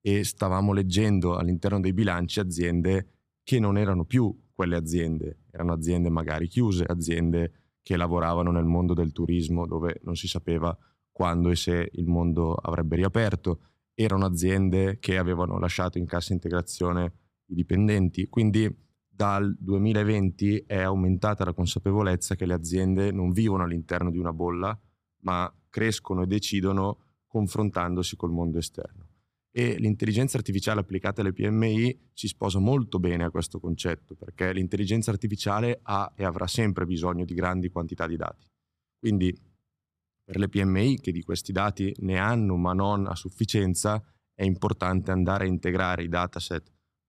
e stavamo leggendo all'interno dei bilanci aziende che non erano più quelle aziende, erano aziende magari chiuse, aziende che lavoravano nel mondo del turismo dove non si sapeva quando e se il mondo avrebbe riaperto, erano aziende che avevano lasciato in cassa integrazione i dipendenti, quindi dal 2020 è aumentata la consapevolezza che le aziende non vivono all'interno di una bolla, ma crescono e decidono confrontandosi col mondo esterno. E l'intelligenza artificiale applicata alle PMI si sposa molto bene a questo concetto, perché l'intelligenza artificiale ha e avrà sempre bisogno di grandi quantità di dati. Quindi, per le PMI che di questi dati ne hanno, ma non a sufficienza, è importante andare a integrare i dataset